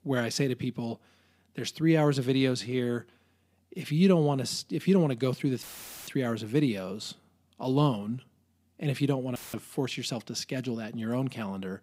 where i say to people there's 3 hours of videos here if you don't want to st- if you don't want to go through the 3 hours of videos alone and if you don't want to force yourself to schedule that in your own calendar